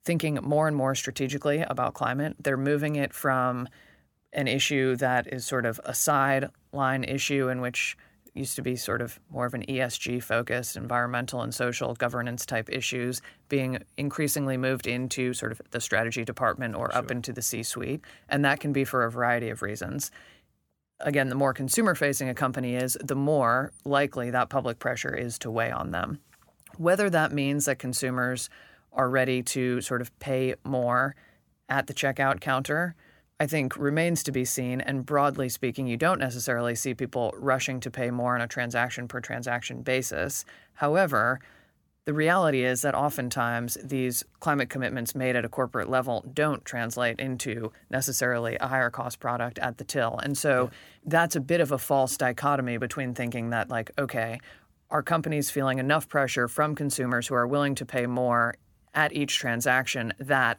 thinking more and more strategically about climate. They're moving it from an issue that is sort of a sideline issue, in which used to be sort of more of an ESG focused environmental and social governance type issues, being increasingly moved into sort of the strategy department or up sure. into the C suite. And that can be for a variety of reasons. Again, the more consumer facing a company is, the more likely that public pressure is to weigh on them. Whether that means that consumers are ready to sort of pay more at the checkout counter i think remains to be seen and broadly speaking you don't necessarily see people rushing to pay more on a transaction per transaction basis however the reality is that oftentimes these climate commitments made at a corporate level don't translate into necessarily a higher cost product at the till and so that's a bit of a false dichotomy between thinking that like okay are companies feeling enough pressure from consumers who are willing to pay more at each transaction that